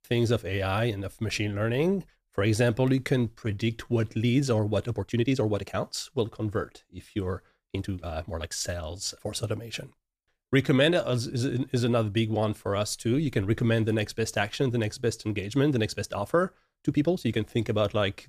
things of AI and of machine learning for example you can predict what leads or what opportunities or what accounts will convert if you're into uh, more like sales force automation Recommend is, is another big one for us too. You can recommend the next best action, the next best engagement, the next best offer to people. So you can think about like